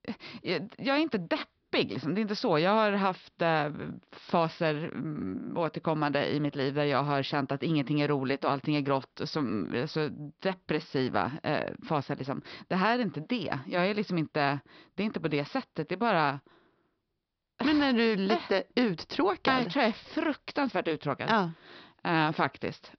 Jag är inte deppig. Liksom. Det är inte så. Jag har haft faser återkommande i mitt liv där jag har känt att ingenting är roligt och allting är grått. Och så, så depressiva faser. Liksom. Det här är inte det. jag är liksom inte Det är inte på det sättet. Det är bara... Men är du lite äh, uttråkad? Jag tror jag är fruktansvärt uttråkad. Ja. Äh, faktiskt.